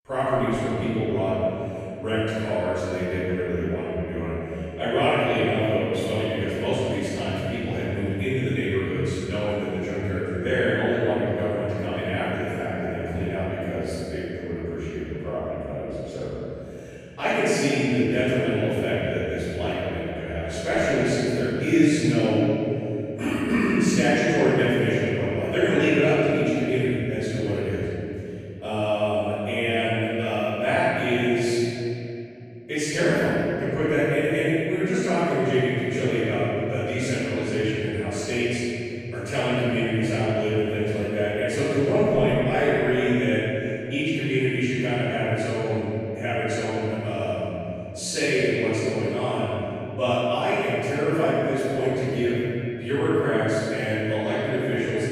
properties where people brought wrecked cars and they did whatever they wanted to do on it. ironically enough, though, it was funny because most of these times people had moved into the neighborhoods knowing that the junkyards were there and only wanted the government to come in after the fact and then clean up because it, they would appreciate their property values, etc. i could see the detrimental effect that this blight amendment could have, especially since there is no statutory definition of what blight. they're going to leave it up to each community as to what it is. Um, and uh, that is, it's terrifying to put that in. And, and we were just talking with J.D. Tuccioli about uh, decentralization and how states are telling communities how to live and things like that. And so to one point, I agree that each community should kind of have its own have its own um, say in what's going on. But I am terrified at this point to give bureaucrats and elected officials